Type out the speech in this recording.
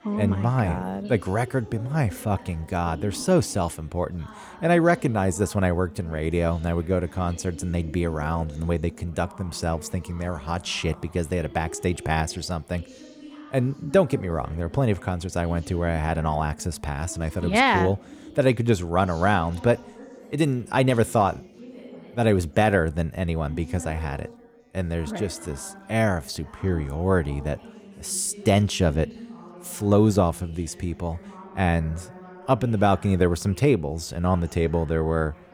Oh, and my, my God. like record, my fucking God, they're so self-important. And I recognized this when I worked in radio and I would go to concerts and they'd be around and the way they conduct themselves thinking they were hot shit because they had a backstage pass or something. And don't get me wrong, there are plenty of concerts I went to where I had an all access pass and I thought it yeah. was cool that I could just run around, but it didn't I never thought that I was better than anyone because I had it. And there's right. just this air of superiority that a stench of it flows off of these people. And up in the balcony there were some tables and on the table there were